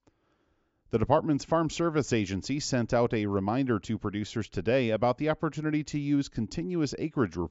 The department's Farm Service Agency sent out a reminder to producers today about the opportunity to use continuous acreage